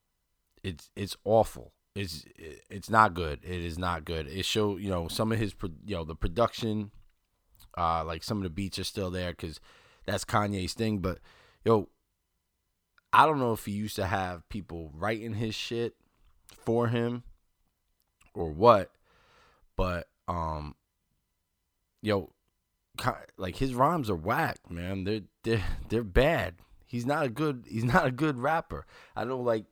it's it's awful. It's it's not good. It is not good. It show you know some of his you know the production, uh, like some of the beats are still there because that's Kanye's thing. But yo, I don't know if he used to have people writing his shit for him or what, but um. Yo, like his rhymes are whack, man. They're they they're bad. He's not a good he's not a good rapper. I know like